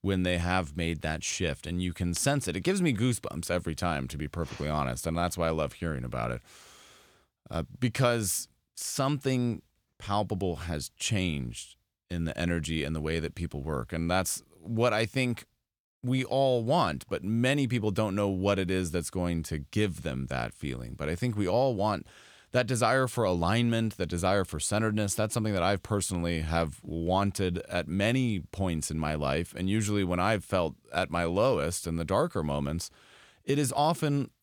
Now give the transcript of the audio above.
when they have made that shift and you can sense it. It gives me goosebumps every time, to be perfectly honest. And that's why I love hearing about it uh, because something. Palpable has changed in the energy and the way that people work. And that's what I think we all want. But many people don't know what it is that's going to give them that feeling. But I think we all want that desire for alignment, that desire for centeredness. That's something that I've personally have wanted at many points in my life. And usually when I've felt at my lowest in the darker moments, it is often.